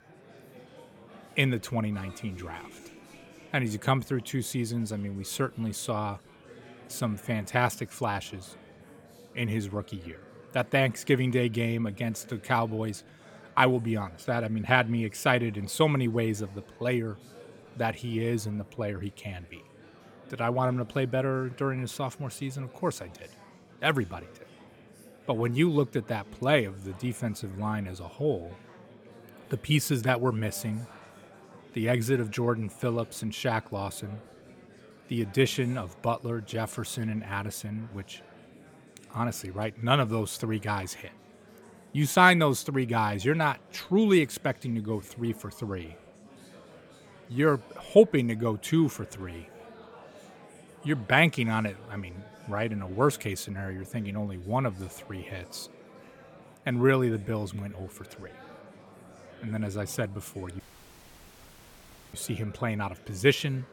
in the 2019 draft and as you come through two seasons i mean we certainly saw some fantastic flashes in his rookie year that thanksgiving day game against the cowboys i will be honest that i mean had me excited in so many ways of the player that he is and the player he can be did i want him to play better during his sophomore season of course i did Everybody did. But when you looked at that play of the defensive line as a whole, the pieces that were missing, the exit of Jordan Phillips and Shaq Lawson, the addition of Butler, Jefferson, and Addison, which, honestly, right, none of those three guys hit. You sign those three guys, you're not truly expecting to go three for three. You're hoping to go two for three. You're banking on it. I mean, right in a worst case scenario, you're thinking only one of the three hits. And really, the Bills went 0 for 3. And then, as I said before, you see him playing out of position.